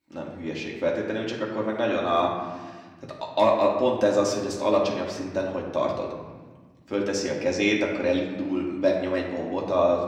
nem hülyeség feltétlenül, csak akkor meg nagyon a... Tehát a, a, a pont ez az, hogy ezt alacsonyabb szinten hogy tartod fölteszi a kezét, akkor elindul, megnyom egy gombot